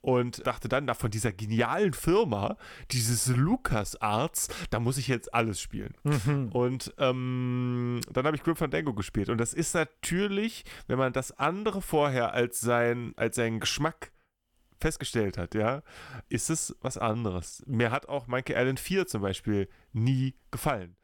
Und dachte dann, na, von dieser genialen Firma, dieses Lukas-Arzt, da muss ich jetzt alles spielen. Mhm. Und ähm, dann habe ich Grim von Dango gespielt. Und das ist natürlich, wenn man das andere vorher als, sein, als seinen Geschmack festgestellt hat, ja, ist es was anderes. Mir hat auch Michael Allen 4 zum Beispiel nie gefallen.